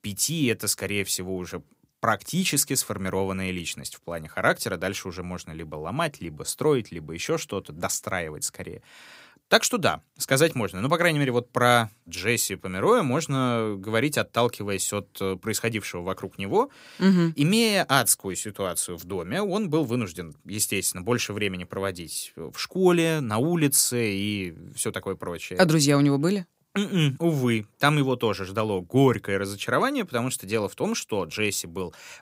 пяти это скорее всего уже практически сформированная личность в плане характера дальше уже можно либо ломать либо строить либо еще что-то достраивать скорее так что да, сказать можно. Ну, по крайней мере, вот про Джесси Помероя можно говорить, отталкиваясь от происходившего вокруг него, угу. имея адскую ситуацию в доме, он был вынужден, естественно, больше времени проводить в школе, на улице и все такое прочее. А друзья у него были? Увы, там его тоже ждало горькое разочарование, потому что дело в том, что Джесси был,